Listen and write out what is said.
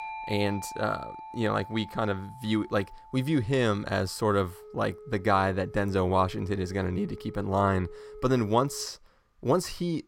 And uh, you know, like we kind of view, like we view him as sort of like the guy that Denzo Washington is gonna need to keep in line. But then once, once he,